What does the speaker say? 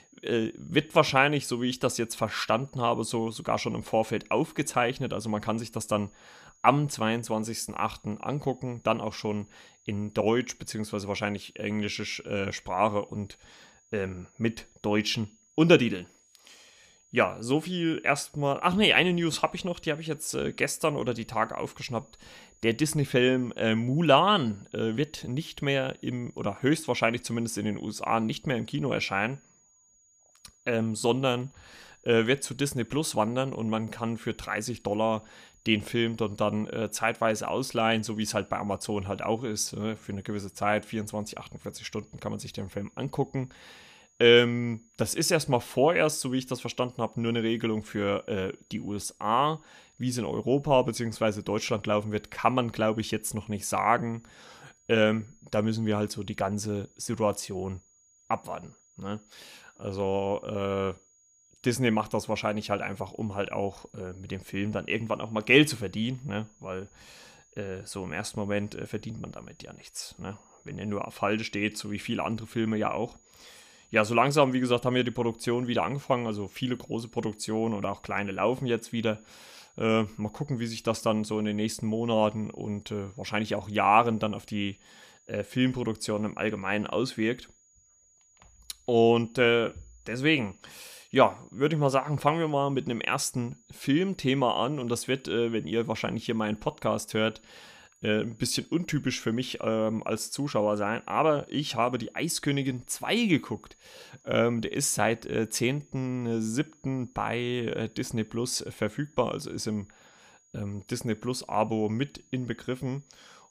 Äh, wird wahrscheinlich, so wie ich das jetzt verstanden habe, so sogar schon im Vorfeld aufgezeichnet. Also man kann sich das dann am 22.08. angucken. Dann auch schon in Deutsch beziehungsweise wahrscheinlich Englische äh, Sprache und mit deutschen Untertiteln. Ja, soviel erstmal. Ach nee, eine News habe ich noch, die habe ich jetzt äh, gestern oder die Tage aufgeschnappt. Der Disney-Film äh, Mulan äh, wird nicht mehr im, oder höchstwahrscheinlich zumindest in den USA nicht mehr im Kino erscheinen, äh, sondern äh, wird zu Disney Plus wandern und man kann für 30 Dollar den Film dann äh, zeitweise ausleihen, so wie es halt bei Amazon halt auch ist, ne? für eine gewisse Zeit, 24, 48 Stunden kann man sich den Film angucken. Ähm, das ist erstmal vorerst, so wie ich das verstanden habe, nur eine Regelung für äh, die USA. Wie es in Europa bzw. Deutschland laufen wird, kann man, glaube ich, jetzt noch nicht sagen. Ähm, da müssen wir halt so die ganze Situation abwarten. Ne? Also... Äh, Disney macht das wahrscheinlich halt einfach, um halt auch äh, mit dem Film dann irgendwann auch mal Geld zu verdienen, ne? weil äh, so im ersten Moment äh, verdient man damit ja nichts, ne? wenn er nur auf Halde steht, so wie viele andere Filme ja auch. Ja, so langsam, wie gesagt, haben wir die Produktion wieder angefangen, also viele große Produktionen und auch kleine laufen jetzt wieder. Äh, mal gucken, wie sich das dann so in den nächsten Monaten und äh, wahrscheinlich auch Jahren dann auf die äh, Filmproduktion im Allgemeinen auswirkt. Und äh, deswegen. Ja, würde ich mal sagen, fangen wir mal mit einem ersten Filmthema an. Und das wird, äh, wenn ihr wahrscheinlich hier meinen Podcast hört, äh, ein bisschen untypisch für mich ähm, als Zuschauer sein. Aber ich habe Die Eiskönigin 2 geguckt. Ähm, der ist seit äh, 10.7. bei äh, Disney Plus verfügbar. Also ist im ähm, Disney Plus Abo mit inbegriffen.